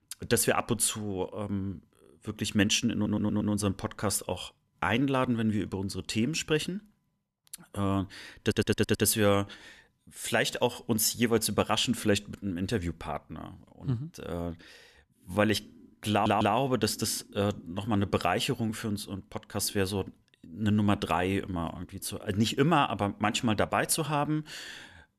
dass wir ab und zu ähm, wirklich Menschen in unserem Podcast auch einladen, wenn wir über unsere Themen sprechen. Äh, dass wir vielleicht auch uns jeweils überraschen, vielleicht mit einem Interviewpartner. Und mhm. äh, Weil ich glaube, dass das äh, noch mal eine Bereicherung für uns und Podcast wäre so eine Nummer drei immer irgendwie zu äh, nicht immer, aber manchmal dabei zu haben,